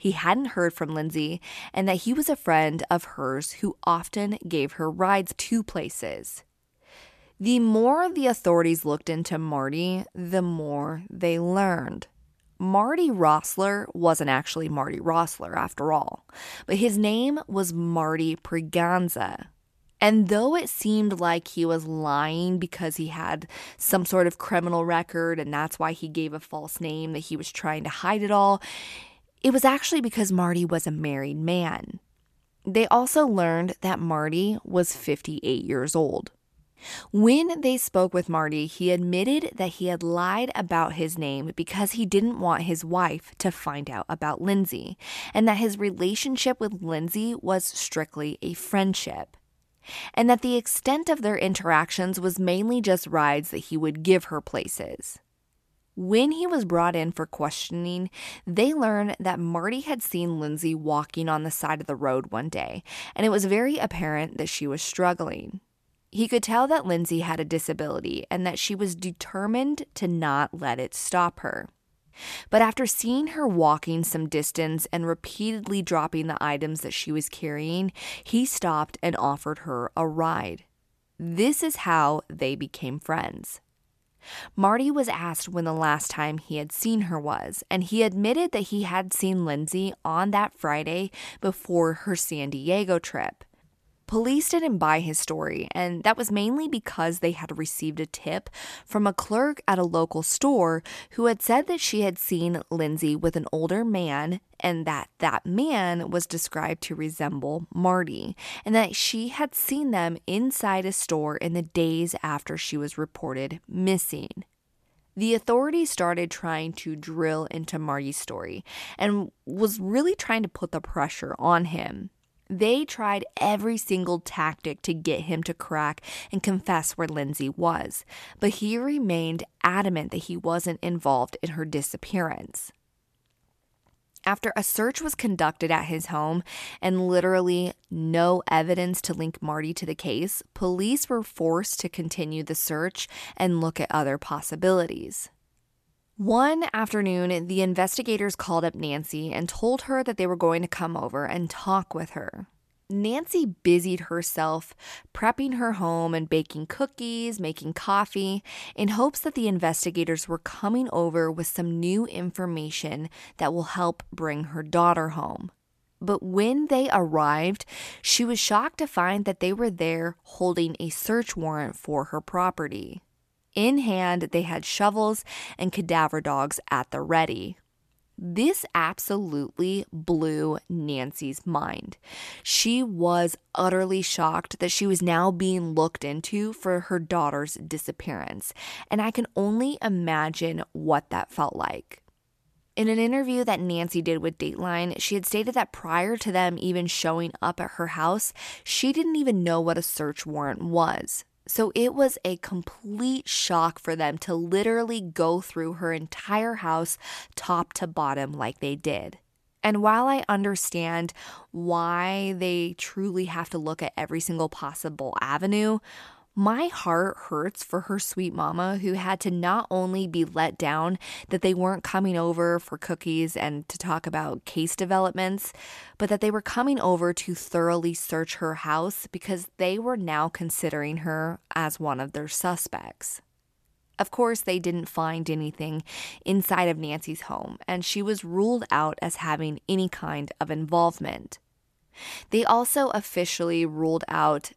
he hadn't heard from Lindsay and that he was a friend of hers who often gave her rides to places. The more the authorities looked into Marty, the more they learned. Marty Rossler wasn't actually Marty Rossler after all, but his name was Marty Preganza. And though it seemed like he was lying because he had some sort of criminal record and that's why he gave a false name, that he was trying to hide it all, it was actually because Marty was a married man. They also learned that Marty was 58 years old. When they spoke with Marty, he admitted that he had lied about his name because he didn't want his wife to find out about Lindsay and that his relationship with Lindsay was strictly a friendship and that the extent of their interactions was mainly just rides that he would give her places. When he was brought in for questioning, they learned that Marty had seen Lindsay walking on the side of the road one day and it was very apparent that she was struggling. He could tell that Lindsay had a disability and that she was determined to not let it stop her but after seeing her walking some distance and repeatedly dropping the items that she was carrying he stopped and offered her a ride this is how they became friends marty was asked when the last time he had seen her was and he admitted that he had seen lindsay on that friday before her san diego trip Police didn't buy his story, and that was mainly because they had received a tip from a clerk at a local store who had said that she had seen Lindsay with an older man, and that that man was described to resemble Marty, and that she had seen them inside a store in the days after she was reported missing. The authorities started trying to drill into Marty's story and was really trying to put the pressure on him. They tried every single tactic to get him to crack and confess where Lindsay was, but he remained adamant that he wasn't involved in her disappearance. After a search was conducted at his home and literally no evidence to link Marty to the case, police were forced to continue the search and look at other possibilities. One afternoon, the investigators called up Nancy and told her that they were going to come over and talk with her. Nancy busied herself prepping her home and baking cookies, making coffee, in hopes that the investigators were coming over with some new information that will help bring her daughter home. But when they arrived, she was shocked to find that they were there holding a search warrant for her property. In hand, they had shovels and cadaver dogs at the ready. This absolutely blew Nancy's mind. She was utterly shocked that she was now being looked into for her daughter's disappearance, and I can only imagine what that felt like. In an interview that Nancy did with Dateline, she had stated that prior to them even showing up at her house, she didn't even know what a search warrant was. So it was a complete shock for them to literally go through her entire house top to bottom like they did. And while I understand why they truly have to look at every single possible avenue, my heart hurts for her sweet mama, who had to not only be let down that they weren't coming over for cookies and to talk about case developments, but that they were coming over to thoroughly search her house because they were now considering her as one of their suspects. Of course, they didn't find anything inside of Nancy's home, and she was ruled out as having any kind of involvement. They also officially ruled out